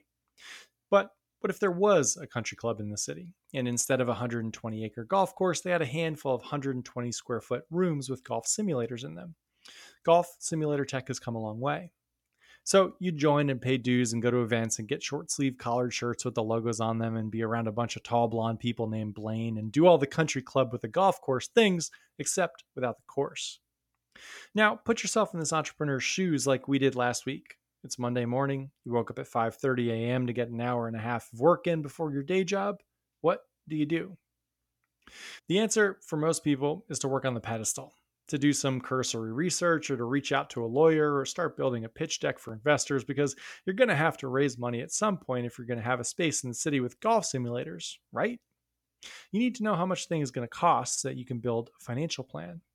But what if there was a country club in the city, and instead of a 120 acre golf course, they had a handful of 120 square foot rooms with golf simulators in them? Golf simulator tech has come a long way so you join and pay dues and go to events and get short-sleeve collared shirts with the logos on them and be around a bunch of tall blonde people named blaine and do all the country club with the golf course things except without the course now put yourself in this entrepreneur's shoes like we did last week it's monday morning you woke up at 5.30 a.m to get an hour and a half of work in before your day job what do you do the answer for most people is to work on the pedestal to do some cursory research or to reach out to a lawyer or start building a pitch deck for investors because you're going to have to raise money at some point if you're going to have a space in the city with golf simulators, right? You need to know how much the thing is going to cost so that you can build a financial plan.